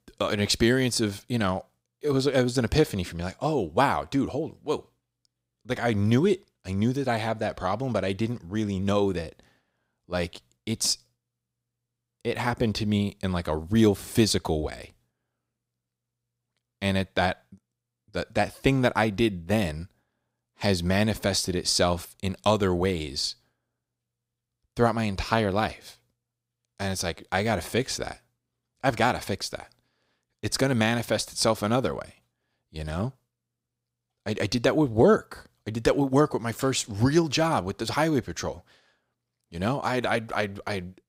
an experience of you know it was it was an epiphany for me like oh wow dude hold whoa like i knew it i knew that i have that problem but i didn't really know that like it's it happened to me in like a real physical way and it that, that that thing that i did then has manifested itself in other ways throughout my entire life and it's like i gotta fix that i've gotta fix that it's gonna manifest itself another way you know i, I did that with work i did that with work with my first real job with the highway patrol you know I'd, I'd, I'd, I'd